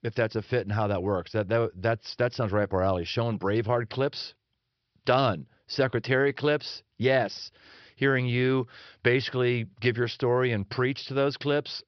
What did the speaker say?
if that's a fit and how that works. That that that's that sounds right for Ali. Showing Braveheart clips, done. Secretary clips, yes. Hearing you basically give your story and preach to those clips,